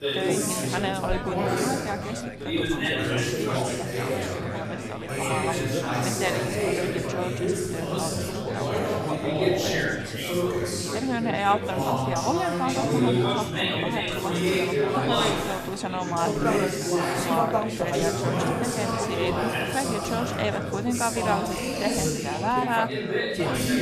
töihin. Hänellä oli kuitenkin vaikea keskittyä, koska hän vilkuili liekkeihin ja oleskeluhuoneessa oli kamala meteli, koska Fred ja George esittelivät valmistunutta oksentamiskarkkia. Hermione ei auttanut asiaa ollenkaan, koska hän tuhahteli paheksuvasti ja lopulta Harry joutui sanomaan, että menisi puuttumaan Freddie ja Georgein tekemisiin, mutta Freddie ja George eivät kuitenkaan virallisesti tehneet mitään väärää,